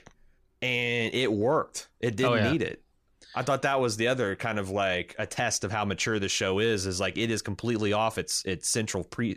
and it worked. It didn't oh, yeah. need it. I thought that was the other kind of like a test of how mature the show is. Is like it is completely off its its central